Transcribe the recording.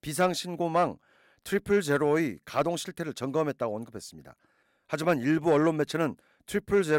비상신고망 000의 가동실태를 점검했다고 언급했습니다. 하지만 일부 언론 매체는